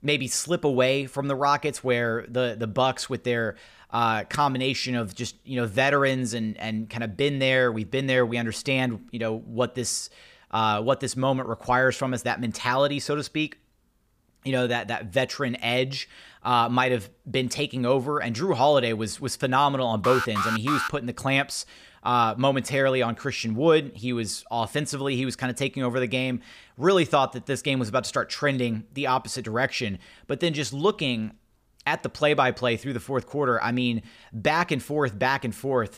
maybe slip away from the Rockets where the, the Bucks, with their uh, combination of just, you know, veterans and, and kind of been there. We've been there. We understand, you know, what this uh, what this moment requires from us, that mentality, so to speak. You know that that veteran edge uh, might have been taking over, and Drew Holiday was was phenomenal on both ends. I mean, he was putting the clamps uh, momentarily on Christian Wood. He was offensively, he was kind of taking over the game. Really thought that this game was about to start trending the opposite direction, but then just looking at the play by play through the fourth quarter, I mean, back and forth, back and forth,